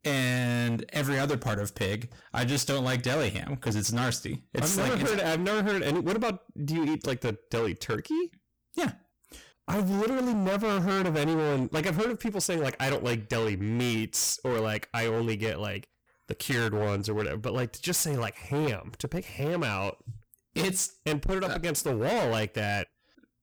and every other part of pig i just don't like deli ham because it's nasty it's I've, never like, heard, it's, I've never heard any what about do you eat like the deli turkey yeah i've literally never heard of anyone like i've heard of people saying like i don't like deli meats or like i only get like the cured ones or whatever but like to just say like ham to pick ham out it's and put it up uh, against the wall like that